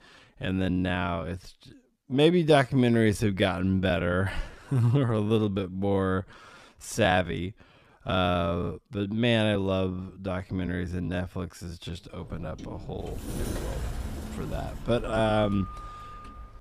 and then now it's just, maybe documentaries have gotten better or a little bit more savvy. Uh, but man, I love documentaries and Netflix has just opened up a whole new world for that. But um,